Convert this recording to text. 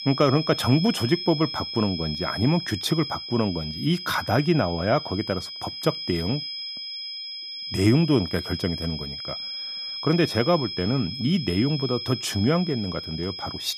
그러니까 정부 조직법을 바꾸는 건지 아니면 규칙을 바꾸는 건지 이 가닥이 나와야 거기 에 따라서 법적 대응 내용도 그러니까 결정이 되는 거니까. 그런데 제가 볼 때는 이 내용보다 더 중요한 게 있는 것 같은데요. 바로